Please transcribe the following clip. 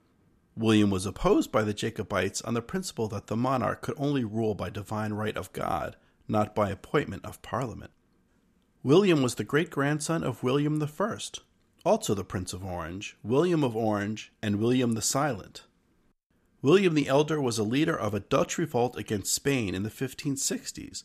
William was opposed by the Jacobites on the principle that the monarch could only rule by divine right of God, not by appointment of Parliament. William was the great grandson of William I, also the Prince of Orange, William of Orange, and William the Silent. William the Elder was a leader of a Dutch revolt against Spain in the 1560s.